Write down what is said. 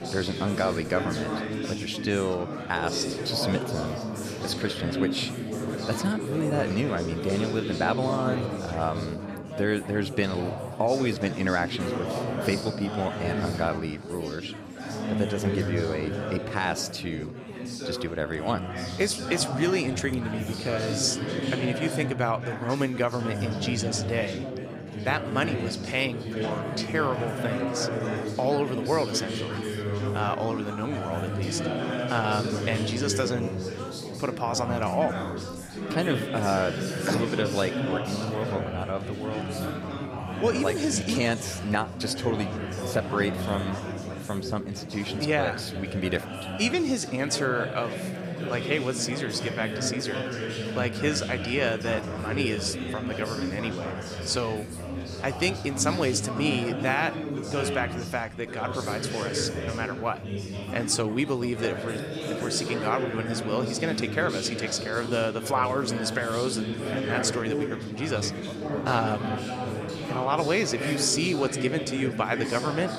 there's an ungodly government, but you're still asked to submit to them as Christians. Which that's not really that new. I mean, Daniel lived in Babylon. Um, there there's been always been interactions with faithful people and ungodly rulers, but that doesn't give you a a pass to just do whatever you want. It's it's really intriguing to me because I mean, if you think about the Roman government in Jesus' day. That money was paying for terrible things all over the world, essentially, uh, all over the known world, at least. Um, and Jesus doesn't put a pause on that at all. Kind of, uh, it's a little bit of like, we're in the world, but we're not out of the world. Well, even like, his. You can't even, not just totally separate from, from some institutions, yeah. but we can be different. Even his answer of, like, hey, what's Caesar's, give back to Caesar. Like his idea that money is from the government anyway. So. I think in some ways to me, that goes back to the fact that God provides for us no matter what. And so we believe that' if we're, if we're seeking God, we're doing His will, He's going to take care of us. He takes care of the the flowers and the sparrows and, and that story that we heard from Jesus. Um, in a lot of ways, if you see what's given to you by the government